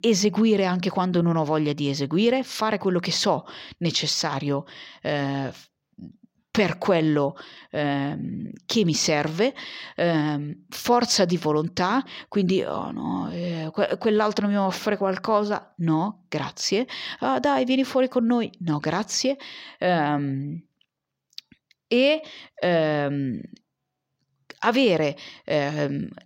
eseguire anche quando non ho voglia di eseguire fare quello che so necessario eh, per quello eh, che mi serve eh, forza di volontà quindi oh no, Quell'altro mi offre qualcosa? No, grazie. Dai, vieni fuori con noi? No, grazie. E avere ehm,